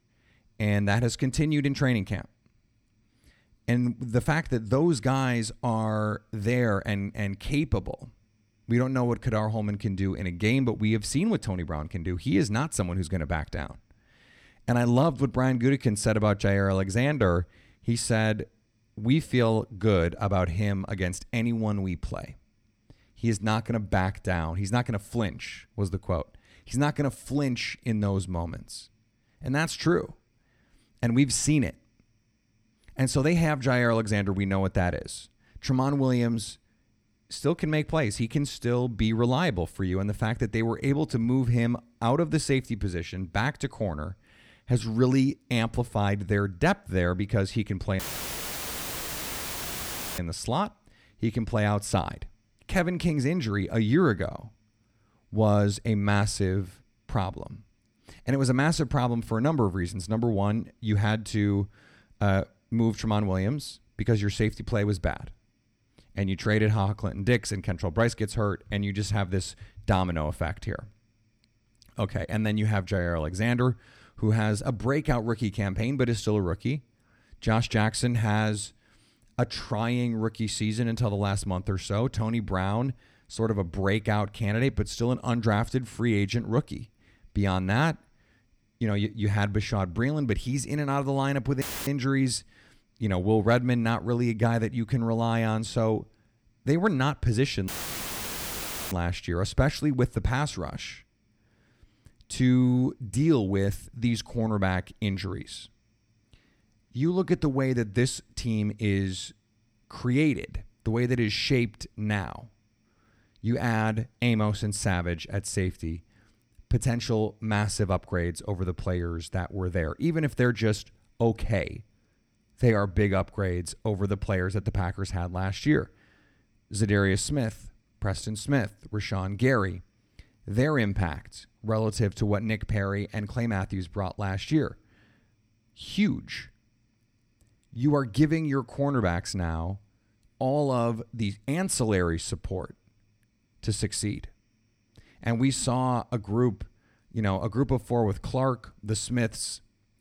And that has continued in training camp. And the fact that those guys are there and, and capable, we don't know what Kadar Holman can do in a game, but we have seen what Tony Brown can do. He is not someone who's going to back down. And I loved what Brian Gudekin said about Jair Alexander. He said, We feel good about him against anyone we play. He is not going to back down. He's not going to flinch, was the quote. He's not going to flinch in those moments. And that's true. And we've seen it, and so they have Jair Alexander. We know what that is. Tremon Williams still can make plays. He can still be reliable for you. And the fact that they were able to move him out of the safety position back to corner has really amplified their depth there because he can play in the slot, he can play outside. Kevin King's injury a year ago was a massive problem, and it was a massive problem for a number of reasons. Number one, you had to. Uh, move Tremont Williams because your safety play was bad. And you traded Haha Clinton Dix and Kentrell Bryce gets hurt, and you just have this domino effect here. Okay. And then you have Jair Alexander, who has a breakout rookie campaign, but is still a rookie. Josh Jackson has a trying rookie season until the last month or so. Tony Brown, sort of a breakout candidate, but still an undrafted free agent rookie. Beyond that, you know, you, you had Bashad Breeland, but he's in and out of the lineup with injuries you know Will Redmond not really a guy that you can rely on so they were not positioned last year especially with the pass rush to deal with these cornerback injuries you look at the way that this team is created the way that it is shaped now you add Amos and Savage at safety potential massive upgrades over the players that were there even if they're just okay they are big upgrades over the players that the Packers had last year. Zadarius Smith, Preston Smith, Rashawn Gary, their impact relative to what Nick Perry and Clay Matthews brought last year. Huge. You are giving your cornerbacks now all of the ancillary support to succeed. And we saw a group, you know, a group of four with Clark, the Smiths.